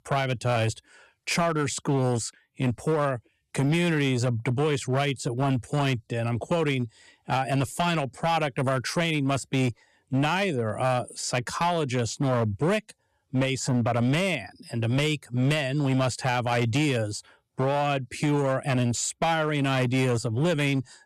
privatized charter schools in poor communities. Du Bois writes at one point, and I'm quoting, uh, and the final product of our training must be neither a psychologist nor a brick. Mason, but a man. And to make men, we must have ideas, broad, pure, and inspiring ideas of living,